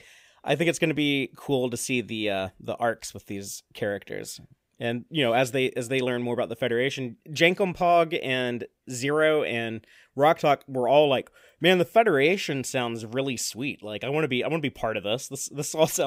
I think it's going to be cool to see the uh, the arcs with these characters, and you know, as they as they learn more about the Federation, Jenkompog Pog and Zero and Rock Talk were all like, "Man, the Federation sounds really sweet. Like, I want to be, I want to be part of this. This this all